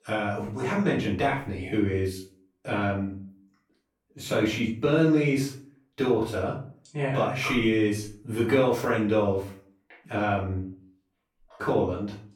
uh, we haven't mentioned Daphne who is um, so she's Burnley's daughter. Yeah, but she Cor- is the girlfriend of um Corland.